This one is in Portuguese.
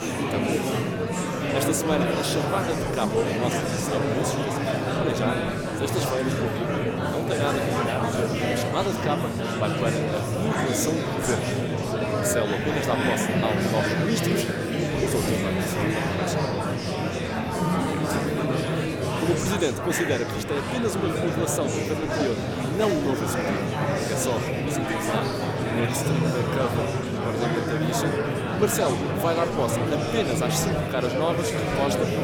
Também ele em papel. Esta semana, a chamada de capa da nossa edição, não se esqueçam, comprem já, sextas-feiras com o público, não tem nada a que enganar, e a chamada de capa vai para a remodelação do governo. Marcelo apenas dá posse aos novos ministros, os outros levam só um da mais cinco. Também, porque é que precisam mais, não é? Como o presidente considera que isto é apenas uma remodelação do governo anterior e não um novo executivo, que é só, assim, tipo, sei lá, um Extreme Cover Parliament Edition, Marcelo vai dar posse apenas às cinco caras novas que Costa